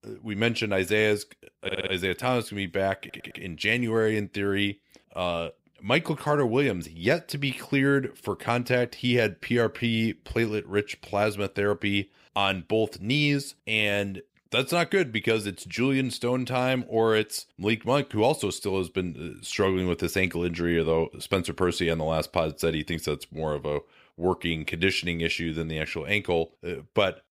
We mentioned Isaiah's, Isaiah Thomas is going to be back in January, in theory. Uh, Michael Carter Williams, yet to be cleared for contact. He had PRP, platelet rich plasma therapy, on both knees and that's not good because it's Julian Stone time or it's Malik Monk who also still has been struggling with this ankle injury although Spencer Percy on the last pod said he thinks that's more of a working conditioning issue than the actual ankle but